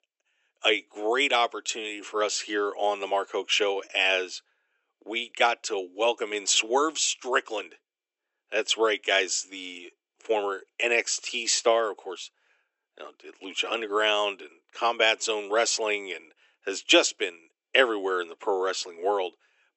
great opportunity for us here on the Mark Hoke Show as we got to welcome in Swerve Strickland. That's right, guys—the former NXT star, of course. You know, did Lucha Underground and Combat Zone Wrestling, and has just been everywhere in the pro wrestling world